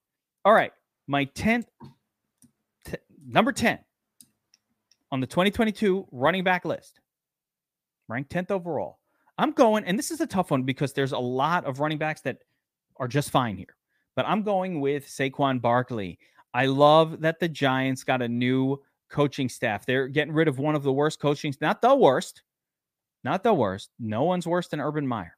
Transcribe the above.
All right, my 10th t- number 10 on the 2022 running back list. Ranked 10th overall. I'm going, and this is a tough one because there's a lot of running backs that are just fine here. But I'm going with Saquon Barkley. I love that the Giants got a new coaching staff. They're getting rid of one of the worst coachings. Not the worst. Not the worst. No one's worse than Urban Meyer.